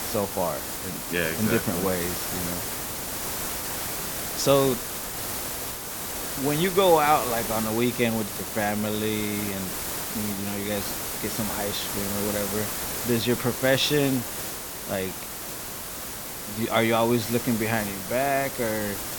so far, in, yeah, exactly. in different ways, you know. So, when you go out like on a weekend with your family and you know, you guys get some ice cream or whatever, does your profession like, do, are you always looking behind your back or